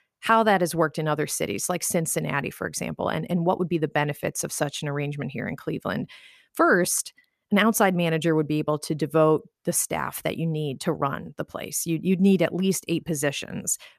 how that has worked in other cities, like Cincinnati, for example, and, and what would be the benefits of such an arrangement here in Cleveland? First, an outside manager would be able to devote the staff that you need to run the place. You, you'd need at least eight positions